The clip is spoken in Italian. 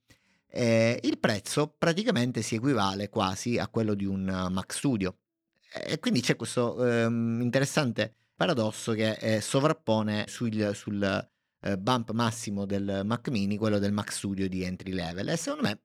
eh, il prezzo praticamente si equivale quasi a quello di un Mac Studio. E, e quindi c'è questo um, interessante paradosso che eh, sovrappone sul. sul Bump massimo del Mac mini. Quello del Mac Studio di entry level, e secondo me